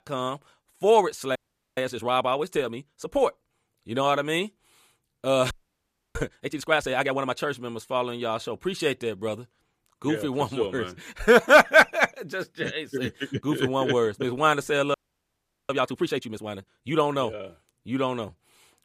forward slash. As Rob always tell me, support. You know what I mean? Uh Ht describe said, I got one of my church members following y'all show. Appreciate that, brother. Goofy yeah, one sure, word. Just <chase it>. Goofy one word. Ms. Weiner said, I love y'all too. Appreciate you, Miss Weiner. You don't know. Yeah. You don't know.